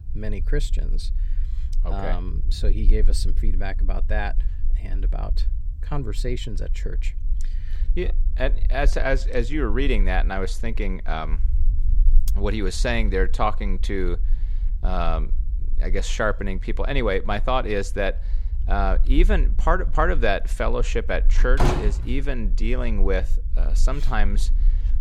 many Christians. Okay. Um, so he gave us some feedback about that and about conversations at church. Yeah. And as as as you were reading that, and I was thinking, um, what he was saying there, talking to, um, I guess sharpening people. Anyway, my thought is that uh, even part part of that fellowship at church is even dealing with uh, sometimes